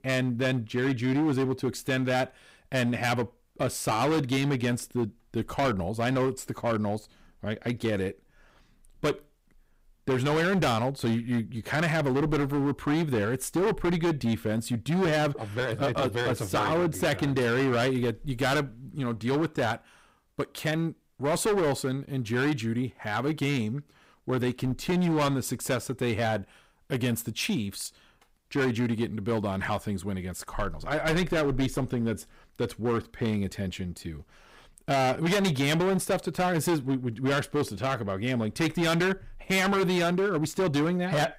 And then Jerry Judy was able to extend that and have a, a solid game against the the Cardinals. I know it's the Cardinals, right? I get it, but there's no Aaron Donald, so you you, you kind of have a little bit of a reprieve there. It's still a pretty good defense. You do have a, very, a, a, very, a solid a very secondary, defense. right? You get you got to you know deal with that. But can Russell Wilson and Jerry Judy have a game where they continue on the success that they had against the Chiefs? Jerry Judy getting to build on how things went against the Cardinals. I, I think that would be something that's. That's worth paying attention to. Uh, we got any gambling stuff to talk? This is we, we, we are supposed to talk about gambling. Take the under, hammer the under. Are we still doing that? Yeah.